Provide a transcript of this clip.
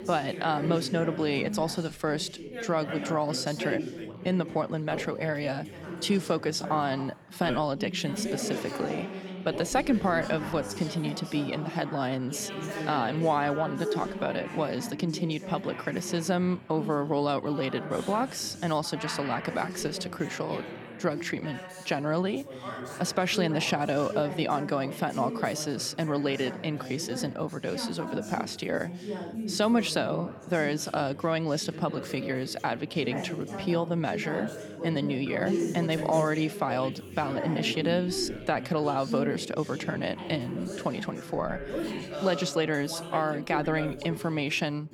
But uh, most notably, it's also the first drug withdrawal center in the Portland metro area. To focus on fentanyl addiction specifically. But the second part of what's continued to be in the headlines uh, and why I wanted to talk about it was the continued public criticism over rollout related roadblocks and also just a lack of access to crucial drug treatment generally, especially in the shadow of the ongoing fentanyl crisis and related increases in overdoses over the past year. So much so, there is a growing list of public figures advocating to repeal the measure in the new year, and they've already filed ballot initiatives that could allow voters to overturn it in 2024. Legislators are gathering information